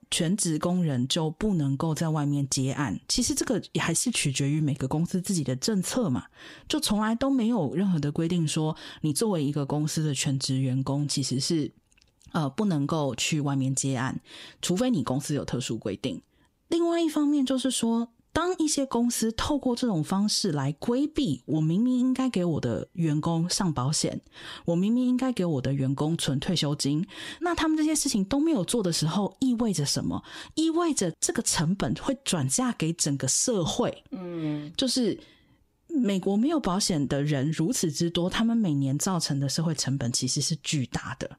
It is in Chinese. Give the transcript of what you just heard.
全职工人就不能够在外面接案？其实这个也还是取决于每个公司自己的政策嘛，就从来都没有任何的规定说你作为一个公司的全职员工，其实是呃不能够去外面接案，除非你公司有特殊规定。另外一方面就是说。当一些公司透过这种方式来规避，我明明应该给我的员工上保险，我明明应该给我的员工存退休金，那他们这些事情都没有做的时候，意味着什么？意味着这个成本会转嫁给整个社会。嗯，就是美国没有保险的人如此之多，他们每年造成的社会成本其实是巨大的